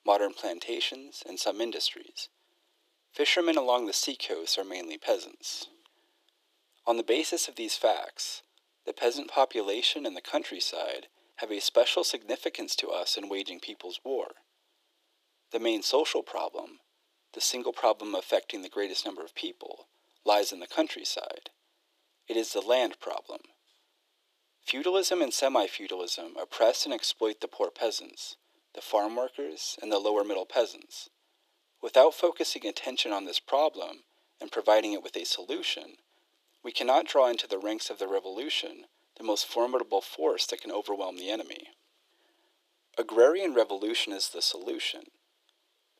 modern plantations, and some industries. Fishermen along the seacoast are mainly peasants. On the basis of these facts, the peasant population in the countryside have a special significance to us in waging people's war the main social problem the single problem affecting the greatest number of people lies in the countryside it is the land problem feudalism and semi-feudalism oppress and exploit the poor peasants the farm workers and the lower middle peasants without focusing attention on this problem and providing it with a solution we cannot draw into the ranks of the revolution the most formidable force that can overwhelm the enemy. Agrarian revolution is the solution.